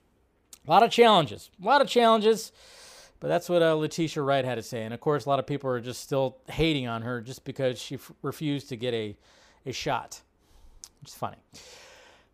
a lot of challenges. A lot of challenges. But that's what uh, Letitia Wright had to say. And of course, a lot of people are just still hating on her just because she f- refused to get a a shot. Which is funny.